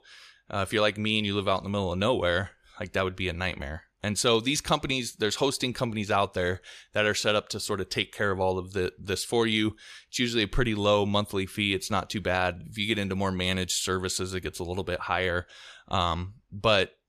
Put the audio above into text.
if you're like me and you live out in the middle of nowhere, like that would be a nightmare. And so these companies, there's hosting companies out there that are set up to sort of take care of all of the this for you. It's usually a pretty low monthly fee. It's not too bad. If you get into more managed services, it gets a little bit higher. Um, but